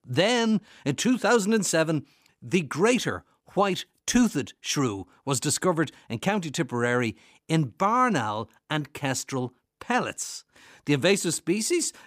Then, in 2007, the greater white toothed shrew was discovered in County Tipperary in Barnall and Kestrel. Pellets. The invasive species